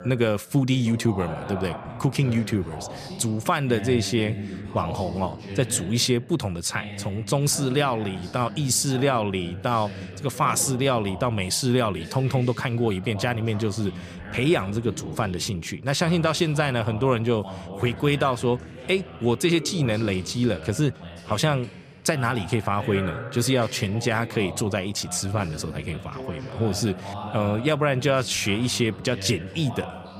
那个 foody YouTuber 嘛，对不对？Cooking YouTubers 煮饭的这些网红哦、喔，在煮一些不同的菜，从中式料理到意式料理，到这个法式料理，到美式料理，通通都看过一遍。家里面就是培养这个煮饭的兴趣。那相信到现在呢，很多人就回归到说，诶、欸、我这些技能累积了，可是。好像在哪里可以发挥呢？就是要全家可以坐在一起吃饭的时候才可以发挥嘛，或者是呃，要不然就要学一些比较简易的